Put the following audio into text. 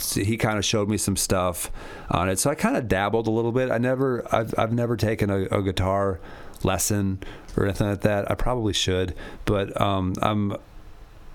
he kind of showed me some stuff on it. So I kind of dabbled a little bit. I never, I've I've never taken a, a guitar lesson or anything like that. I probably should, but um, I'm,